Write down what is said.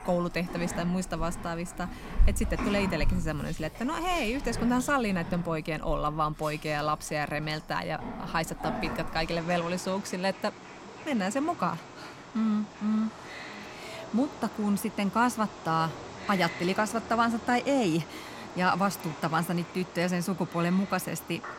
koulutehtävistä ja muista vastaavista. Että sitten tulee itsellekin se semmoinen sille, että no hei, yhteiskuntahan sallii näiden poikien olla vaan poikia ja lapsia ja remeltää ja haistattaa pitkät kaikille velvollisuuksille, että mennään sen mukaan. Mm, mm. Mutta kun sitten kasvattaa, ajatteli kasvattavansa tai ei, ja vastuuttavansa niitä tyttöjä sen sukupuolen mukaisesti –